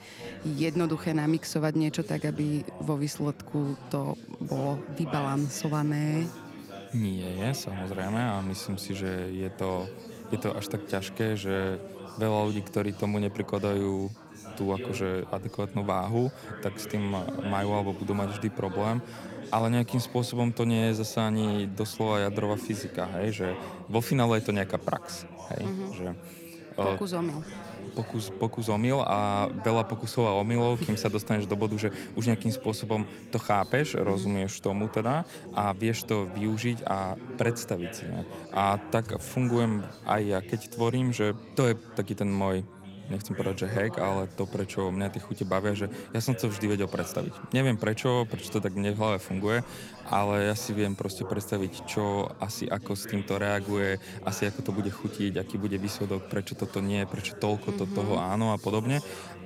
jednoduché namixovať niečo tak, aby vo výsledku to bolo vybalansované. Nie je, samozrejme. A myslím si, že je to, je to až tak ťažké, že veľa ľudí, ktorí tomu neprikladajú, tú akože adekvátnu váhu, tak s tým majú alebo budú mať vždy problém, ale nejakým spôsobom to nie je zase ani doslova jadrová fyzika, hej, že vo finále je to nejaká prax, hej, mm-hmm. že pokus-omil. pokus omyl. Pokus omyl a veľa pokusov a omylov, kým sa dostaneš do bodu, že už nejakým spôsobom to chápeš, rozumieš mm-hmm. tomu teda a vieš to využiť a predstaviť si nejak. A tak fungujem aj ja, keď tvorím, že to je taký ten môj Nechcem povedať, že hek, ale to, prečo mňa tie chute bavia, že ja som to vždy vedel predstaviť. Neviem prečo, prečo to tak mne v hlave funguje, ale ja si viem proste predstaviť, čo asi ako s týmto reaguje, asi ako to bude chutiť, aký bude výsledok, prečo toto nie, prečo toľko mm-hmm. toho áno a podobne.